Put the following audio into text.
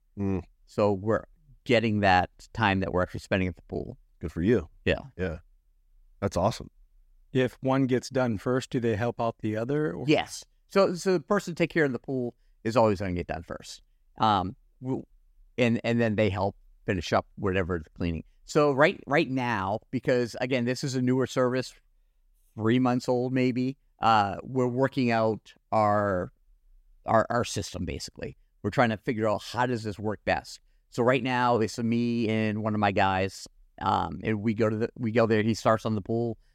Mm. So we're getting that time that we're actually spending at the pool. Good for you. Yeah, yeah, that's awesome. If one gets done first, do they help out the other? Or? Yes. So, so, the person to take care of the pool is always going to get done first, um, and and then they help finish up whatever the cleaning. So, right right now, because again, this is a newer service, three months old, maybe uh, we're working out our, our our system. Basically, we're trying to figure out how does this work best. So, right now, it's me and one of my guys. Um, and we go to the, we go there he starts on the pool,